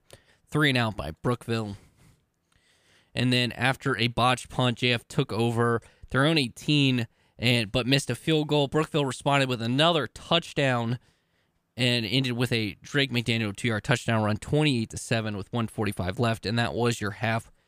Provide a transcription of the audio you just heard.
three and out by Brookville, and then after a botched punt, J.F. took over, their own 18, and but missed a field goal. Brookville responded with another touchdown and ended with a Drake McDaniel two-yard touchdown run, 28-7 with 145 left, and that was your